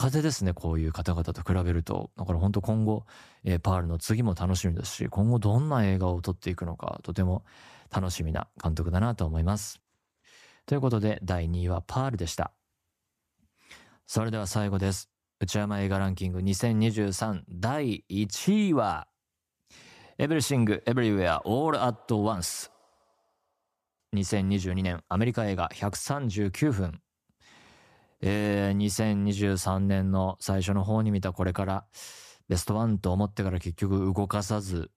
手ですね、こういう方々と比べると。だから本当今後、パールの次も楽しみですし、今後どんな映画を撮っていくのか、とても楽しみな監督だなと思います。ということで、第2位はパールでした。それでは最後です。内山映画ランキング2023第1位は All at once 2022年アメリカ映画139分、えー、2023年の最初の方に見たこれからベストワンと思ってから結局動かさず